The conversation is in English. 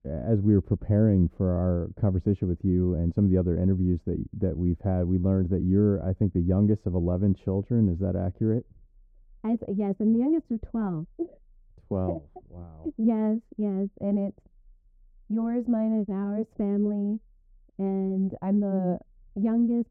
as we were preparing for our conversation with you and some of the other interviews that that we've had, we learned that you're I think the youngest of eleven children. Is that accurate? As, yes, and the youngest are twelve. Twelve. Wow. yes. Yes, and it's. Yours, mine, and ours, family. And I'm the